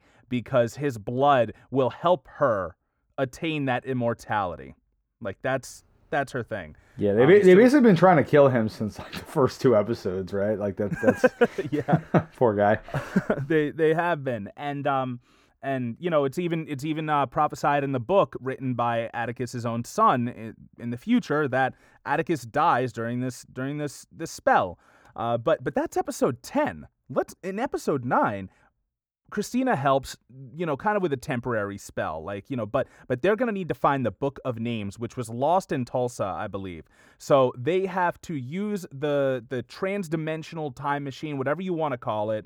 because his blood will help her attain that immortality like that's that's her thing yeah they've um, so they basically been trying to kill him since like the first two episodes right like that, that's that's yeah poor guy they they have been and um and you know it's even it's even uh, prophesied in the book written by atticus's own son in, in the future that atticus dies during this during this, this spell uh, but but that's episode 10 let's in episode 9 Christina helps, you know, kind of with a temporary spell, like, you know, but but they're going to need to find the book of names, which was lost in Tulsa, I believe. So, they have to use the the transdimensional time machine, whatever you want to call it,